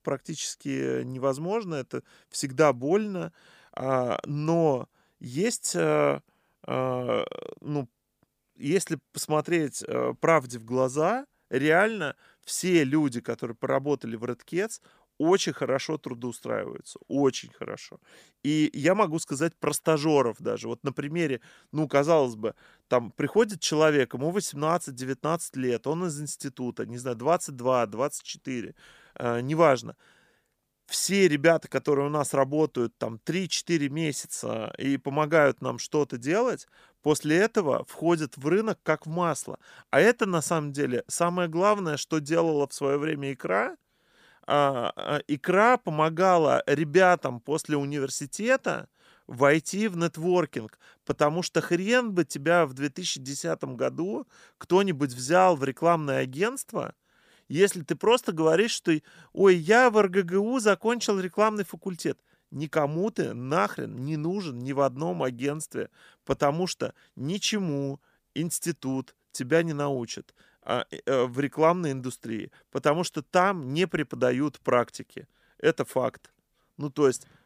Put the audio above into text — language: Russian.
практически невозможно, это всегда больно. А, но есть, а, а, ну, если посмотреть э, правде в глаза, реально все люди, которые поработали в RedCats, очень хорошо трудоустраиваются, очень хорошо. И я могу сказать про стажеров даже. Вот на примере, ну, казалось бы, там приходит человек, ему 18-19 лет, он из института, не знаю, 22-24, э, неважно. Все ребята, которые у нас работают там 3-4 месяца и помогают нам что-то делать, после этого входят в рынок как в масло. А это на самом деле самое главное, что делала в свое время Икра. Икра помогала ребятам после университета войти в нетворкинг, потому что хрен бы тебя в 2010 году кто-нибудь взял в рекламное агентство. Если ты просто говоришь, что, ой, я в РГГУ закончил рекламный факультет, никому ты нахрен не нужен ни в одном агентстве, потому что ничему институт тебя не научит в рекламной индустрии, потому что там не преподают практики, это факт. Ну то есть